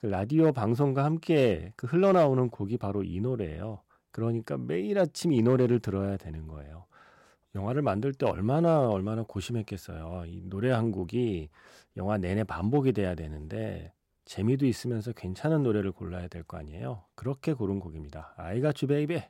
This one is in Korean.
라디오 방송과 함께 그 흘러나오는 곡이 바로 이 노래예요 그러니까 매일 아침 이 노래를 들어야 되는 거예요. 영화를 만들 때 얼마나 얼마나 고심했겠어요. 이 노래 한 곡이 영화 내내 반복이 돼야 되는데 재미도 있으면서 괜찮은 노래를 골라야 될거 아니에요. 그렇게 고른 곡입니다. 아이가 주베 a